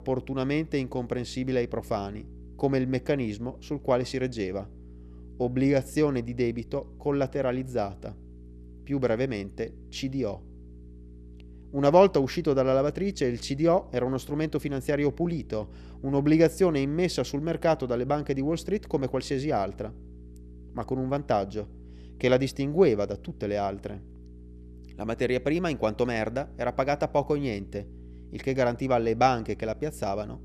incomprensibile ai profani, come il meccanismo sul quale si reggeva. Obbligazione di debito collateralizzata più brevemente CDO. Una volta uscito dalla lavatrice, il CDO era uno strumento finanziario pulito, un'obbligazione immessa sul mercato dalle banche di Wall Street come qualsiasi altra, ma con un vantaggio che la distingueva da tutte le altre. La materia prima, in quanto merda, era pagata poco o niente, il che garantiva alle banche che la piazzavano